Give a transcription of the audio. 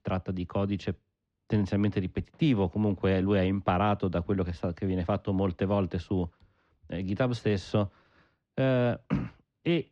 tratta di codice tendenzialmente ripetitivo, comunque lui ha imparato da quello che, sta, che viene fatto molte volte su eh, GitHub stesso. Eh, e